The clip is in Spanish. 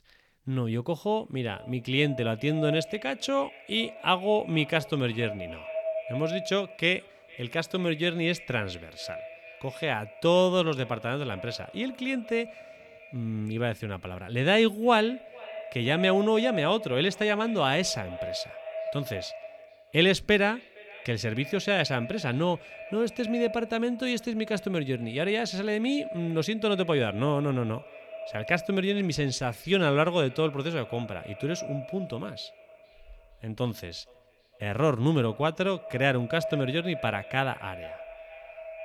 No, yo cojo, mira, mi cliente lo atiendo en este cacho y hago mi customer journey. No. Hemos dicho que el customer journey es transversal. Coge a todos los departamentos de la empresa. Y el cliente, mmm, iba a decir una palabra, le da igual que llame a uno o llame a otro. Él está llamando a esa empresa. Entonces, él espera. Que el servicio sea de esa empresa. No, no, este es mi departamento y este es mi customer journey. Y ahora ya se sale de mí, lo siento, no te puedo ayudar. No, no, no, no. O sea, el customer journey es mi sensación a lo largo de todo el proceso de compra. Y tú eres un punto más. Entonces, error número cuatro, crear un customer journey para cada área.